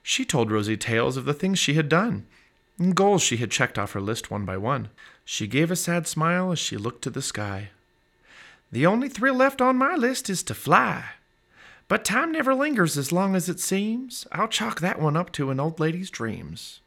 She told Rosie tales of the things she had done. Goals she had checked off her list one by one. She gave a sad smile as she looked to the sky. The only thrill left on my list is to fly. But time never lingers as long as it seems. I'll chalk that one up to an old lady's dreams.